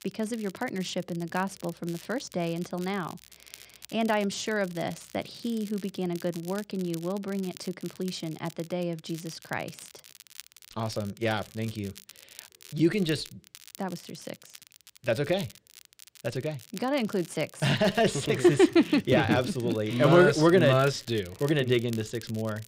because of your partnership in the gospel from the first day until now. And I am sure of this that he who began a good work in you will bring it to completion at the day of Jesus Christ. Awesome. Yeah, thank you. You can just. That was through six. That's okay. That's okay. You gotta include six. six is, yeah, absolutely. And must, we're, we're gonna must do. We're gonna dig into six more,